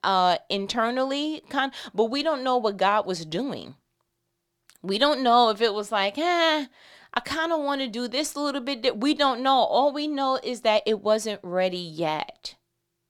uh internally kind but we don't know what God was doing. We don't know if it was like, "Huh, eh, I kind of want to do this a little bit." We don't know. All we know is that it wasn't ready yet.